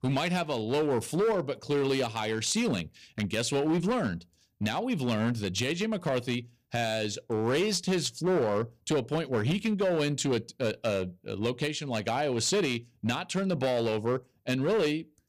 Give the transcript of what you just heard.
who might have a lower floor, but clearly a higher ceiling? And guess what we've learned? Now we've learned that JJ McCarthy. Has raised his floor to a point where he can go into a, a, a location like Iowa City, not turn the ball over, and really